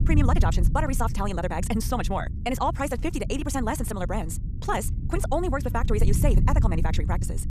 premium luggage options, buttery soft Italian leather bags, and so much more. And is all priced at 50 to 80% less than similar brands. Plus, Quince only works with factories that use safe and ethical manufacturing practices.